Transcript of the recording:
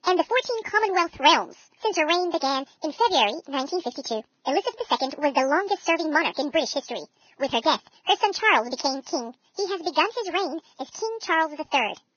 and the 14 Commonwealth realms since her reign began in February 1952. Elizabeth II was the longest serving monarch in British history. With her death, her son Charles became king he has begun his reign as King Charles II.